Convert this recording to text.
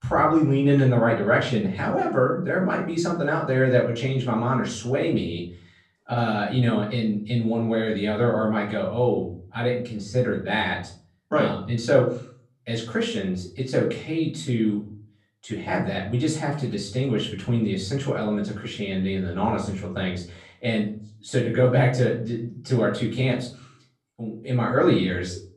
probably leaning in the right direction. However, there might be something out there that would change my mind or sway me. Uh, you know in in one way or the other or I might go oh i didn't consider that right um, and so as christians it's okay to to have that we just have to distinguish between the essential elements of christianity and the non-essential things and so to go back to to our two camps in my early years